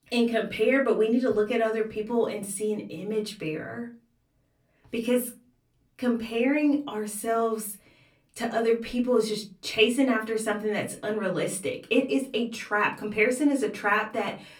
and compare but we need to look at other people and see an image bearer because comparing ourselves to other people is just chasing after something that's unrealistic. It is a trap. Comparison is a trap that